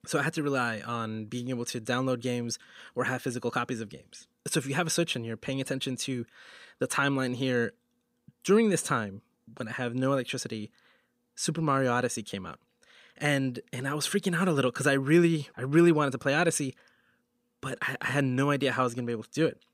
So I had to rely on being able to download games or have physical copies of games. So if you have a Switch and you're paying attention to the timeline here, during this time when I have no electricity, Super Mario Odyssey came out. And and I was freaking out a little because I really I really wanted to play Odyssey, but I, I had no idea how I was gonna be able to do it.